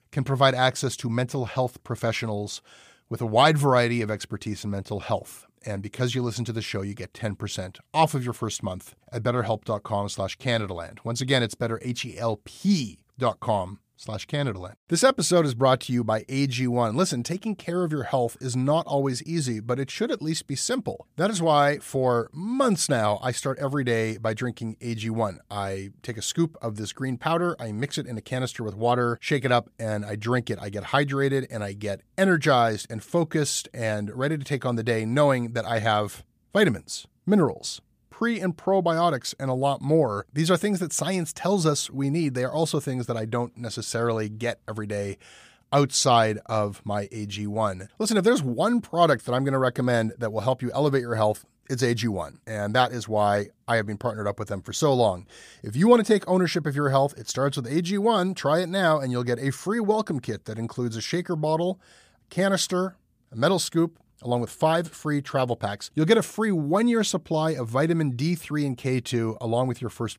can provide access to mental health professionals with a wide variety of expertise in mental health. And because you listen to the show, you get 10% off of your first month at betterhelp.com slash CanadaLand. Once again, it's betterhelp.com. Canada Land. This episode is brought to you by AG1. Listen, taking care of your health is not always easy, but it should at least be simple. That is why for months now, I start every day by drinking AG1. I take a scoop of this green powder, I mix it in a canister with water, shake it up, and I drink it. I get hydrated and I get energized and focused and ready to take on the day knowing that I have vitamins, minerals. Pre and probiotics, and a lot more. These are things that science tells us we need. They are also things that I don't necessarily get every day outside of my AG1. Listen, if there's one product that I'm going to recommend that will help you elevate your health, it's AG1. And that is why I have been partnered up with them for so long. If you want to take ownership of your health, it starts with AG1. Try it now, and you'll get a free welcome kit that includes a shaker bottle, a canister, a metal scoop. Along with five free travel packs, you'll get a free one-year supply of vitamin D3 and K2 along with your first